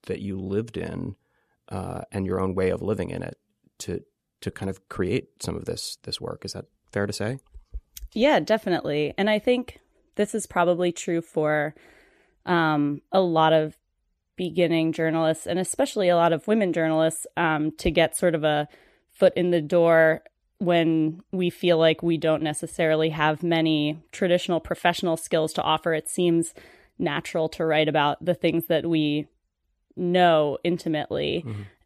that you lived in uh, and your own way of living in it to to kind of create some of this this work is that fair to say yeah definitely and I think this is probably true for um, a lot of beginning journalists and especially a lot of women journalists um, to get sort of a foot in the door when we feel like we don't necessarily have many traditional professional skills to offer it seems natural to write about the things that we Know intimately,